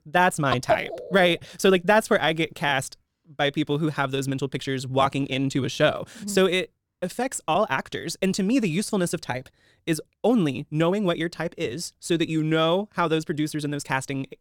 that's my type right so like that's where i get cast by people who have those mental pictures walking into a show mm-hmm. so it affects all actors and to me the usefulness of type is only knowing what your type is so that you know how those producers and those casting